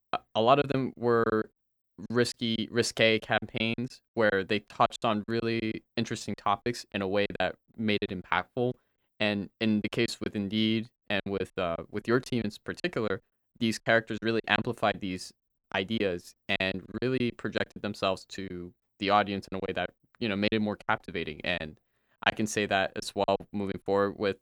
a lot of them were risky, risque campaigns where they touched on really interesting topics in a way that made it impactful. And in the case with Indeed and with uh with your team in particular, these characters really amplified these ideas and really projected themselves to the audience in a way that, you know, made it more captivating. And I can say that as well moving forward with